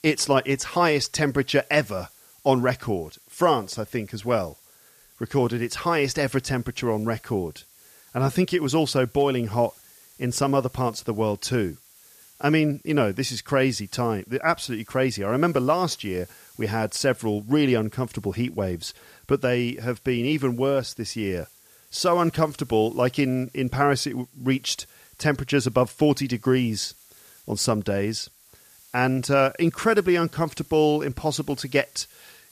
its like its highest temperature ever on record. France, I think, as well, recorded its highest ever temperature on record, and I think it was also boiling hot in some other parts of the world too. I mean, you know, this is crazy time, They're absolutely crazy. I remember last year we had several really uncomfortable heat waves, but they have been even worse this year. So uncomfortable, like in in Paris, it reached temperatures above forty degrees on some days. And uh, incredibly uncomfortable, impossible to get